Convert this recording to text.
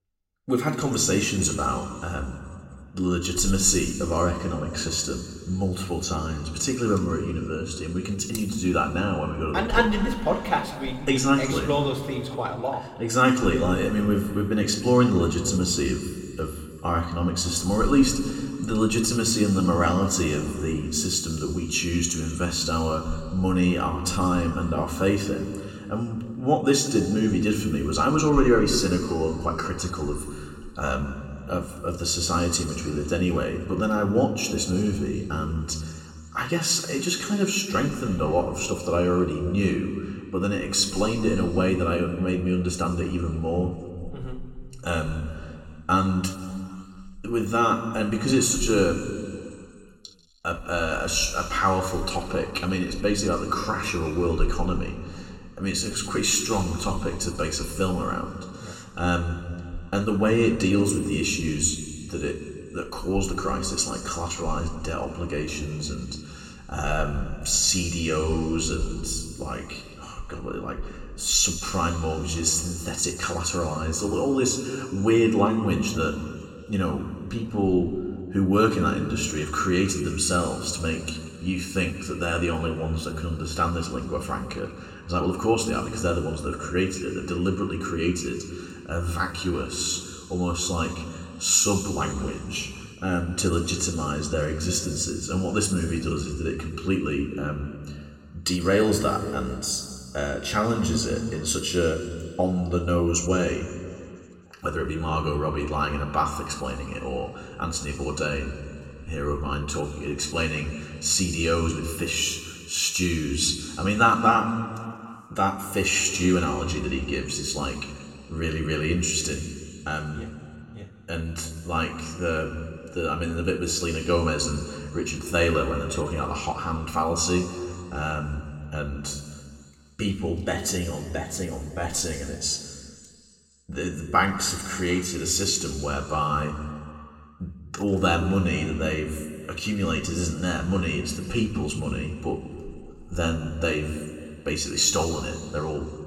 we've had conversations about um, the legitimacy of our economic system multiple times particularly when we we're at university and we continue to do that now when we go to the and, po- and in this podcast we, we exactly explore those themes quite a lot exactly like i mean we've we've been exploring the legitimacy of of our economic system or at least the legitimacy and the morality of the system that we choose to invest our money our time and our faith in and what this did movie did for me was i was already very cynical and quite critical of um of, of the society in which we lived, anyway. But then I watched this movie, and I guess it just kind of strengthened a lot of stuff that I already knew. But then it explained it in a way that I made me understand it even more. Mm-hmm. um And with that, and because it's such a a, a, a a powerful topic, I mean, it's basically about the crash of a world economy. I mean, it's a pretty strong topic to base a film around. Yeah. um and the way it deals with the issues that it that caused the crisis like collateralized debt obligations and um CDOs and like oh God, like subprime mortgages synthetic collateralized all, all this weird language that you know people who work in that industry have created themselves to make you think that they're the only ones that can understand this lingua franca it's like well of course they are because they're the ones that have created it they've deliberately created a vacuous almost like sub language um, to legitimize their existences and what this movie does is that it completely um, derails that and uh, challenges it in such a on the nose way whether it be margot robbie lying in a bath explaining it or anthony bourdain Hero of mine talking explaining CDOs with fish stews. I mean that that that fish stew analogy that he gives is like really really interesting. Um, yeah, yeah. And like the the I mean the bit with Selena Gomez and Richard Thaler when they're talking about the hot hand fallacy um, and people betting on betting on betting, and it's the, the banks have created a system whereby all their money that they've accumulated isn't their money it's the people's money but then they've basically stolen it they're all